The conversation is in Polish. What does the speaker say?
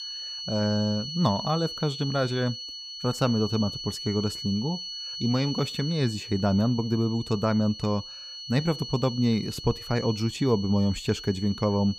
Eee, no, ale w każdym razie wracamy do tematu polskiego wrestlingu. I moim gościem nie jest dzisiaj Damian, bo gdyby był to Damian, to najprawdopodobniej Spotify odrzuciłoby moją ścieżkę dźwiękową.